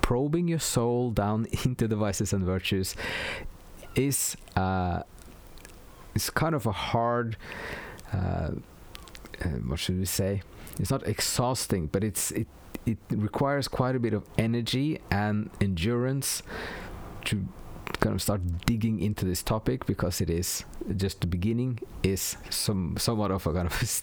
probing your soul down into vices and virtues is uh, it's kind of a hard. Uh, uh, what should we say? It's not exhausting, but it's it, it requires quite a bit of energy and endurance to kind of start digging into this topic because it is just the beginning is some somewhat of a kind of a